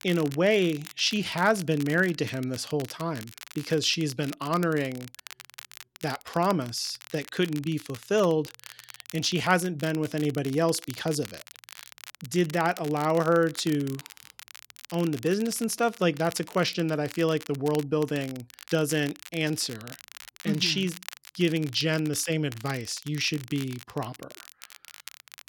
In a way, she has been married to him this whole time because she's been honoring. That promise that couldn't be fulfilled, and she hasn't been with anybody else because of it. Did that allow her to own the business and stuff? Like, that's a question that I feel like the world building doesn't answer. And mm-hmm. she's giving Jen the same advice you should be proper.